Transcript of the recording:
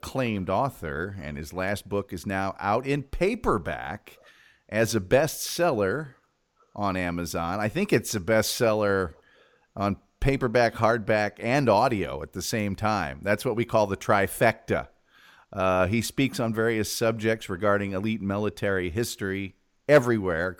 author, and his last book is now out in paperback as a bestseller on Amazon. I think it's a bestseller on paperback, hardback, and audio at the same time. That's what we call the trifecta. Uh, he speaks on various subjects regarding elite military history. Everywhere